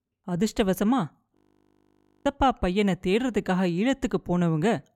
அதிர்ஷ்டவசமா தித்தப்பா பையனை தேடுறதுக்காக ஈழத்துக்கு போனவங்க